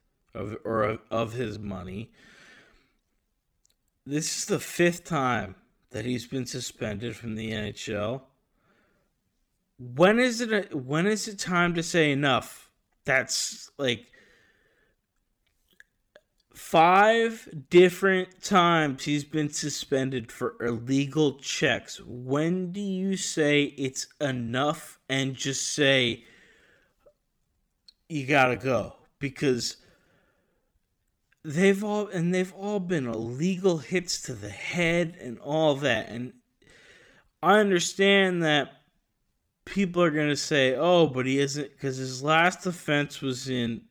of, or of his money. This is the fifth time that he's been suspended from the NHL. When is it? When is it time to say enough? That's like five different times he's been suspended for illegal checks when do you say it's enough and just say you got to go because they've all, and they've all been illegal hits to the head and all that and i understand that people are going to say oh but he isn't cuz his last offense was in